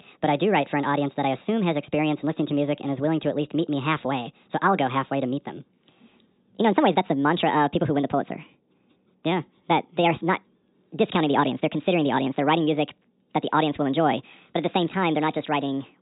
but i do write for an audience that i assume has experience in listening to music and is willing to at least meet me halfway so i'll go halfway to meet them you know, in some ways, that's the mantra of people who win the Pulitzer. Yeah, that they are not discounting the audience; they're considering the audience. They're writing music that the audience will enjoy, but at the same time, they're not just writing